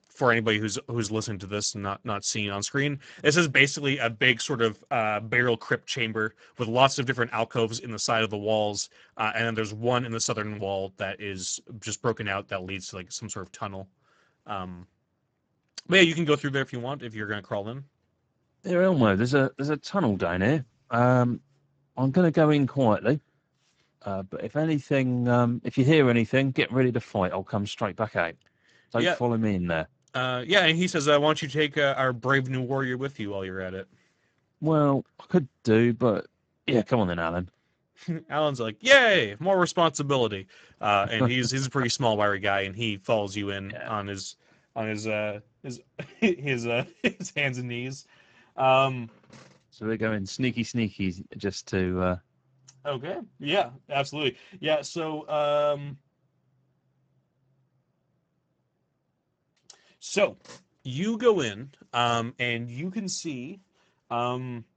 for anybody who's who's listening to this and not not seeing on screen, this is basically a big sort of uh, burial crypt chamber with lots of different alcoves in the side of the walls, uh, and then there's one in the southern wall that is just broken out that leads to like some sort of tunnel. Um, but yeah, you can go through there if you want if you're gonna crawl in. Elmo. There's a there's a tunnel down here. Um, I'm gonna go in quietly. Uh, but if anything, um, if you hear anything, get ready to fight. I'll come straight back out. Don't yeah. follow me in there. Uh, yeah. And he says, "I uh, want you to take uh, our brave new warrior with you while you're at it." Well, I could do, but yeah, come on then, Alan. Alan's like, "Yay, more responsibility!" Uh, and he's he's a pretty small, wiry guy, and he falls you in yeah. on his on his uh, his his, uh, his hands and knees um so we're going sneaky sneaky just to uh okay yeah absolutely yeah so um so you go in um and you can see um